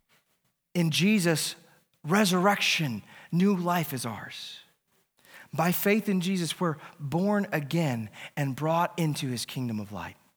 in Jesus resurrection, new life is ours by faith in Jesus we're born again and brought into his kingdom of light.